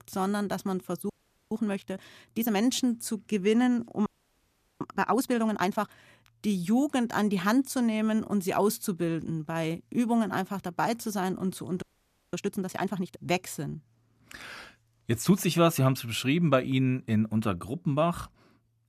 sondern dass man versuchen möchte, diese Menschen zu gewinnen, um bei Ausbildungen einfach, die Jugend an die Hand zu nehmen und sie auszubilden, bei Übungen einfach dabei zu sein und zu unterstützen, dass sie einfach nicht weg sind. Jetzt tut sich was, Sie haben es beschrieben bei Ihnen in Gruppenbach.